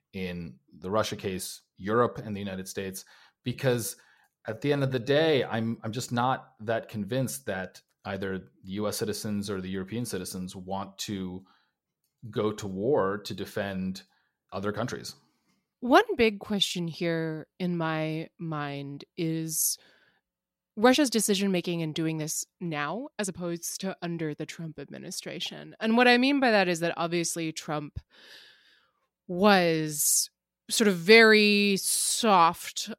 in the Russia case, Europe and the United States, because at the end of the day, I'm I'm just not that convinced that either the US citizens or the European citizens want to go to war to defend other countries. One big question here in my mind is Russia's decision making and doing this now, as opposed to under the Trump administration. And what I mean by that is that obviously, Trump was sort of very soft